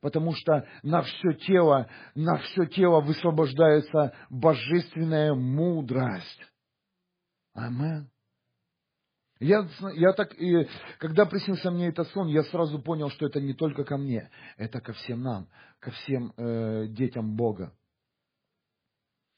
потому что на все тело, на все тело высвобождается божественная мудрость. Аминь. Я, я так, и когда приснился мне этот сон, я сразу понял, что это не только ко мне, это ко всем нам, ко всем э, детям Бога.